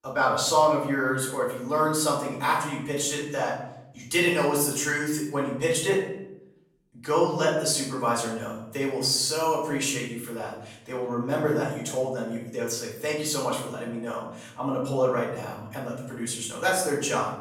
about a song of yours, or if you learn something after you pitched it that you didn't know was the truth when you pitched it, Go let the supervisor know. They will so appreciate you for that. They will remember that you told them. You, they would say, Thank you so much for letting me know. I'm going to pull it right now and let the producers know. That's their job.